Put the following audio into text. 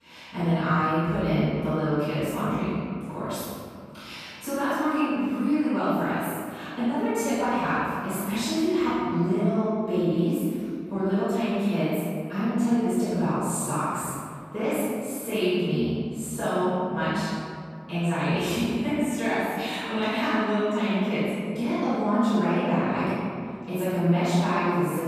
And then I put in the little kids' laundry, of course. So, that's working really well for us. Another tip I have, especially if you have little babies or little tiny kids, I'm gonna tell you this tip about socks. This saved me so much anxiety and stress when I had little tiny kids. Get a lingerie bag, it's like a mesh bag with a